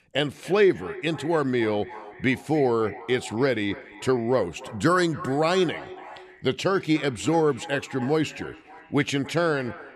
and flavor into our meal before it's ready to roast. During brining, the turkey absorbs extra moisture, which in turn